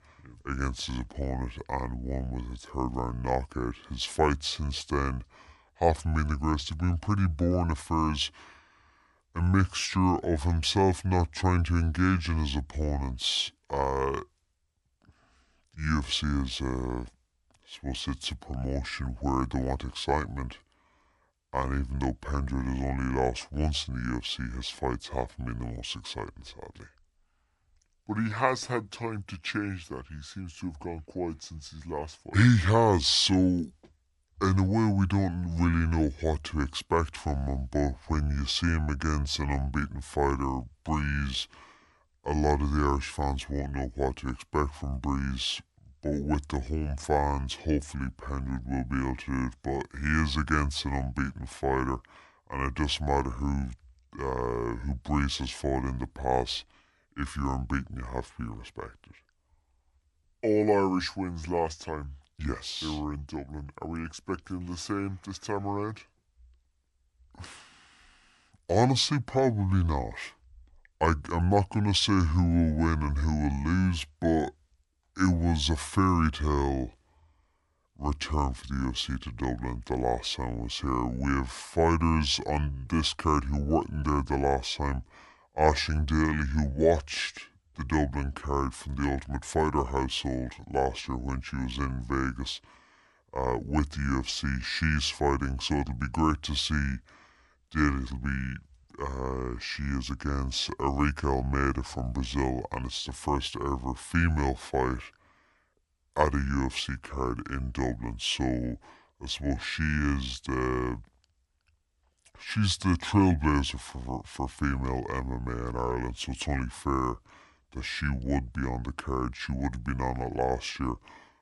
against his opponent and won with a third round knockout. His fights since then haven't been the greatest have been pretty boring affairs. a mixture of himself not trying to engage in his opponents. Uh, UFC is a I suppose it's a promotion where they want excitement. And even though pendred has only lost once in the UFC, his fights haven't been the most exciting, sadly. But he has had time to change that. He seems to have gone quiet since his last fight. He has so in a way, we don't really know what to expect from him. But when you see him against an unbeaten fighter Breeze, a lot of the Irish fans won't know what to expect from Breeze. But with the home fans, hopefully, Penwood will be able to do it. But he is against an unbeaten fighter, and it doesn't matter who uh, who Breeze has fought in the past. If you're unbeaten, you have to be respected. All Irish wins last time. Yes, they were in Dublin. Are we expecting the same this time around? Honestly, probably not. I, I'm not going to say who will win and who will lose, but it was a fairy tale. Return for the UFC to Dublin. The last time I was here. We have fighters on this card who weren't there the last time. Ashing Daly, who watched the Dublin card from the Ultimate Fighter household last year when she was in Vegas uh, with the UFC, she's fighting. So it'll be great to see Daly. It'll be, uh, she is against Erika Almeida from Brazil, and it's the first ever female fight at a UFC card in Dublin. So I suppose she is the she's the trailblazer for for, for female MMA in Ireland. So it's only fair that she would be on the card. She would have been on it last year.